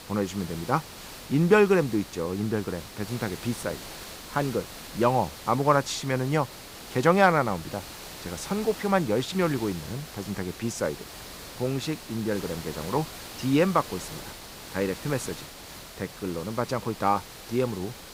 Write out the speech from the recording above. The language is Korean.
보내 주시면 됩니다. 인별그램도 있죠. 인별그램. 배송탁의 비사이드. 한글, 영어 아무거나 치시면은요. 계정에 하나 나옵니다. 제가 선고표만 열심히 올리고 있는 배송탁의 비사이드 공식 인별그램 계정으로 DM 받고 있습니다. 다이렉트 메시지. 댓글로는 받지 않고 있다. DM으로